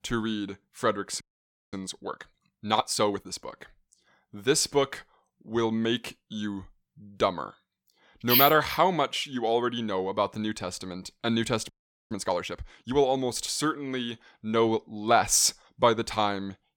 To read Fredrickson's work. Not so with this book. This book will make you dumber. No matter how much you already know about the New Testament and New Testament scholarship, you will almost certainly know less by the time